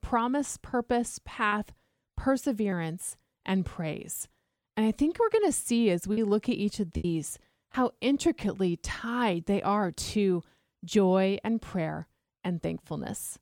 promise, purpose, path, perseverance, and praise. And I think we're going to see as we look at each of these. How intricately tied they are to joy and prayer and thankfulness.